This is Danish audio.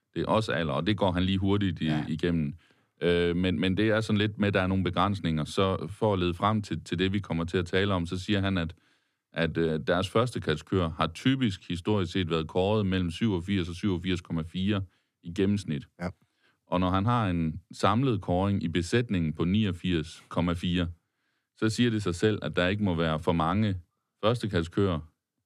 det er også alder, og det går han lige hurtigt i, ja. igennem. Men, men det er sådan lidt med, der er nogle begrænsninger. Så for at lede frem til, til det, vi kommer til at tale om, så siger han, at, at deres første kalskør har typisk historisk set været kåret mellem 87 og 87,4 i gennemsnit. Ja. Og når han har en samlet koring i besætningen på 89,4, så siger det sig selv, at der ikke må være for mange førstekastkør,